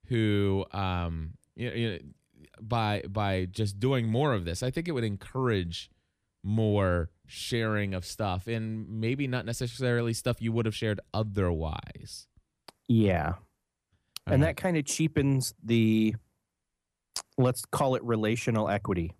who, um, you know, by, by just doing more of this, i think it would encourage more sharing of stuff and maybe not necessarily stuff you would have shared otherwise. yeah. Uh-huh. and that kind of cheapens the, let's call it relational equity.